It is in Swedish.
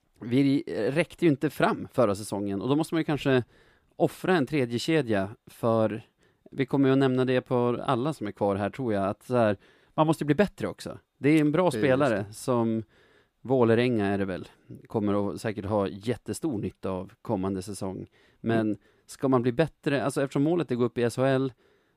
vi räckte ju inte fram förra säsongen och då måste man ju kanske offra en tredje kedja för vi kommer ju att nämna det på alla som är kvar här, tror jag, att så här, man måste bli bättre också. Det är en bra är spelare som Vålerenga är det väl kommer att säkert ha jättestor nytta av kommande säsong. Men mm. ska man bli bättre, alltså eftersom målet är att gå upp i SHL